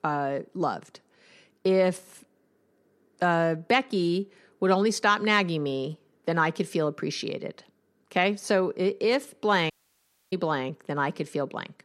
loved if uh, becky would only stop nagging me then i could feel appreciated Okay, so if blank only blank, then I could feel blank.